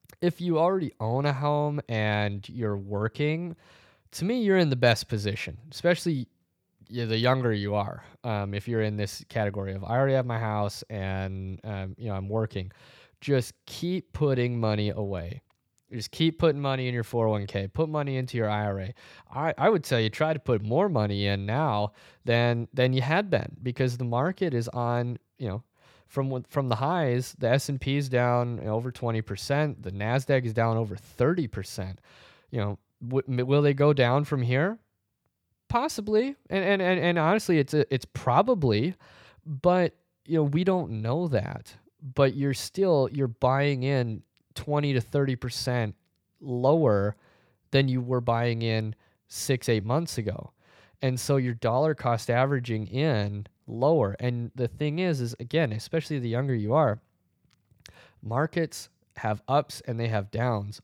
if you already own a home and you're working. To me, you're in the best position, especially you know, the younger you are. Um, if you're in this category of I already have my house and um, you know I'm working, just keep putting money away. Just keep putting money in your four hundred one k. Put money into your IRA. I, I would tell you try to put more money in now than than you had been because the market is on you know from from the highs. The S and P is down you know, over twenty percent. The Nasdaq is down over thirty percent. You know. W- will they go down from here? Possibly. and, and, and, and honestly, it's a, it's probably, but you know we don't know that, but you're still you're buying in 20 to 30 percent lower than you were buying in six, eight months ago. And so your dollar cost averaging in lower. And the thing is is again, especially the younger you are, markets have ups and they have downs,